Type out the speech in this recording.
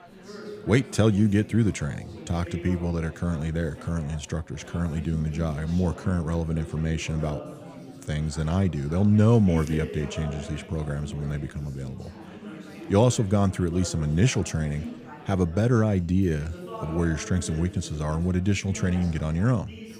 Wait till you get through the training. Talk to people that are currently there, currently instructors, currently doing the job, I have more current relevant information about things than I do. They'll know more of the update changes, these programs, and when they become available. You'll also have gone through at least some initial training, have a better idea. Of where your strengths and weaknesses are, and what additional training you can get on your own.